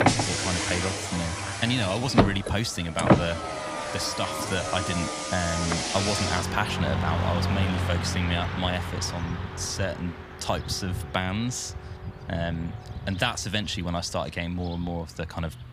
it kind of paid off for me. And you know, I wasn't really posting about the the stuff that I didn't. Um, I wasn't as passionate about. I was mainly focusing my my efforts on certain types of bands. Um, and that's eventually when I started getting more and more of the kind of